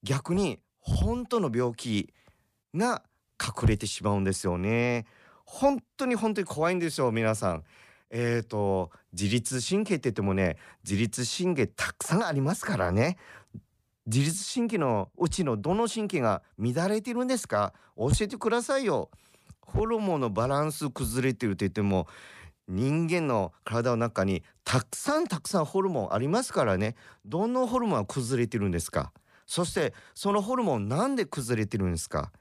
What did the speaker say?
逆に本当の病気が隠れてしまうんですよね本当に本当に怖いんですよ、皆さん。えっ、ー、と、自律神経って言ってもね、自律神経たくさんありますからね。自律神経のうちのどの神経が乱れてるんですか教えてくださいよ。ホルモンのバランス崩れてると言っても、人間の体の中にたくさんたくさんホルモンありますからね。どのホルモンは崩れてるんですかそして、そのホルモンなんで崩れてるんですか